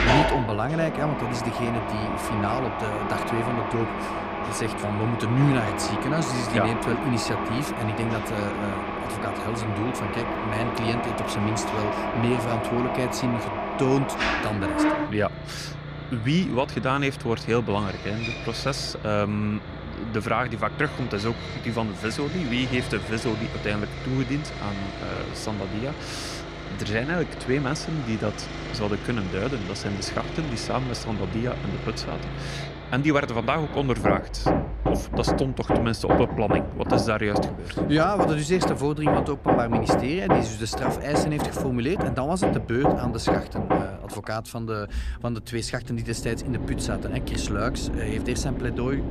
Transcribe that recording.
Niet onbelangrijk, hè? want dat is degene die finaal op de dag twee van de doop zegt van we moeten nu naar het ziekenhuis. Dus die ja. neemt wel initiatief. En ik denk dat uh, uh, advocaat Helzen doelt van kijk, mijn cliënt heeft op zijn minst wel meer verantwoordelijkheid zien getoond. De rest. Ja. Wie wat gedaan heeft, wordt heel belangrijk hè, in dit proces. Um, de vraag die vaak terugkomt is ook die van de Visoli. Wie heeft de Visoli uiteindelijk toegediend aan uh, Sandadia? Er zijn eigenlijk twee mensen die dat zouden kunnen duiden: dat zijn de schachten die samen met Sandadia in de put zaten en die werden vandaag ook ondervraagd. Of Dat stond toch tenminste op de planning. Wat is daar juist gebeurd? Ja, we hadden dus eerst de vordering van het Openbaar Ministerie, die dus de strafeisen heeft geformuleerd. En dan was het de beurt aan de schachten. Uh, advocaat van de, van de twee schachten die destijds in de put zaten, en Chris Luyks, uh, heeft eerst zijn pleidooi